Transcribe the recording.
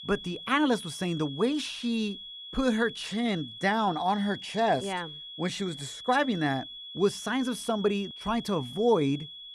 But the analyst was saying the way she put her chin down on her chest yeah. when she was describing that was signs of somebody trying to avoid